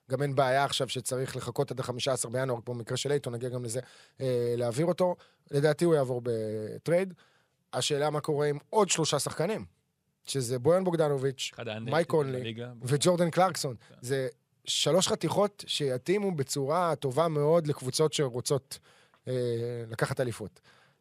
גם אין בעיה עכשיו שצריך לחכות עד ה-15 בינואר, כמו במקרה של אייטון, נגיע גם לזה, אה, להעביר אותו. לדעתי הוא יעבור בטרייד. השאלה מה קורה עם עוד שלושה שחקנים, שזה בויון בוגדנוביץ', מייק אונלי וג'ורדן בו... קלרקסון. Yeah. זה שלוש חתיכות שיתאימו בצורה טובה מאוד לקבוצות שרוצות אה, לקחת אליפות. אה,